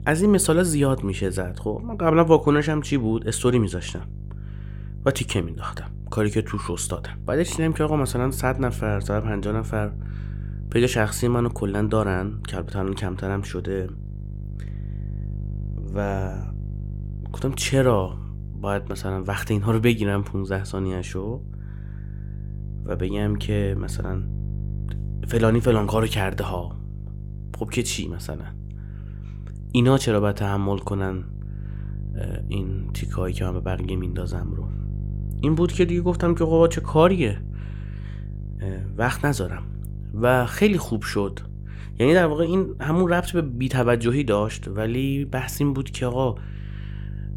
از این مثال زیاد میشه زد خب قبلا واکنش هم چی بود؟ استوری میذاشتم تیکه مینداختم کاری که توش استادم بعد شیدم که آقا مثلا صد نفر صد پنجاه نفر پیدا شخصی منو کلا دارن که البته شده و گفتم چرا باید مثلا وقت اینها رو بگیرم 15 ثانیه شو و بگم که مثلا فلانی فلان کارو کرده ها خب که چی مثلا اینا چرا باید تحمل کنن این تیکایی که من به بقیه میندازم رو این بود که دیگه گفتم که قبا چه کاریه وقت نذارم و خیلی خوب شد یعنی در واقع این همون ربط به بیتوجهی داشت ولی بحث این بود که آقا